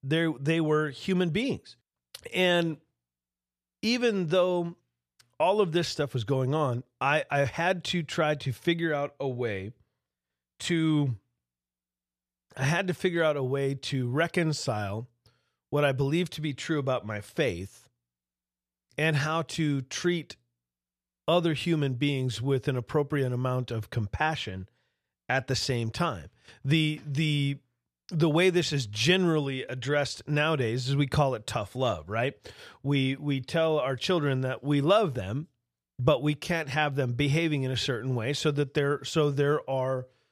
there they were human beings. And even though all of this stuff was going on, I, I had to try to figure out a way to I had to figure out a way to reconcile what I believe to be true about my faith, and how to treat other human beings with an appropriate amount of compassion at the same time. the the the way this is generally addressed nowadays is we call it tough love, right? We, we tell our children that we love them, but we can't have them behaving in a certain way. So that there so there are